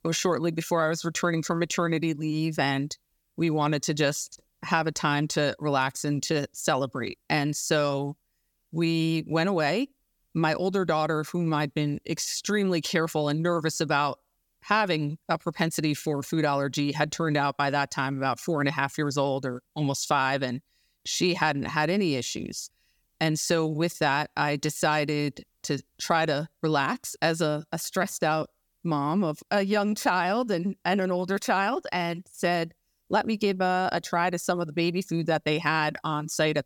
was shortly before I was returning from maternity leave, and we wanted to just. Have a time to relax and to celebrate. And so we went away. My older daughter, whom I'd been extremely careful and nervous about having a propensity for food allergy, had turned out by that time about four and a half years old or almost five, and she hadn't had any issues. And so with that, I decided to try to relax as a, a stressed out mom of a young child and, and an older child and said, let me give a, a try to some of the baby food that they had on site at